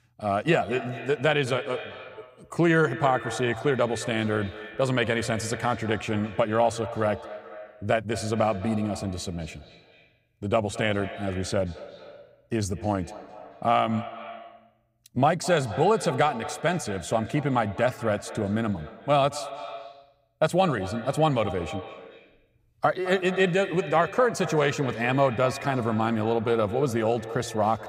Uh, yeah, th- th- that is a, a clear hypocrisy, a clear double standard. Doesn't make any sense. It's a contradiction. But you're also correct that this is about beating us into submission. The double standard, as we said, is the point. Um, Mike says bullets have gotten expensive, so I'm keeping my death threats to a minimum. Well, that's that's one reason. That's one motivation. Our, it, it, it, our current situation with ammo does kind of remind me a little bit of what was the old Chris Rock